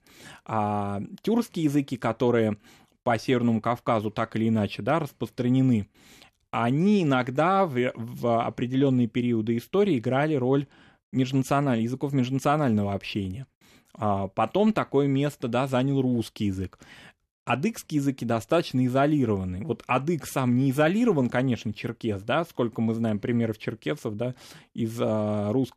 А Тюркские языки, которые по Северному Кавказу так или иначе да, распространены, они иногда в, в определенные периоды истории играли роль межнациональных языков межнационального общения а потом такое место да, занял русский язык адыгские языки достаточно изолированы вот адык сам не изолирован конечно черкес да, сколько мы знаем примеров черкесов да, из а,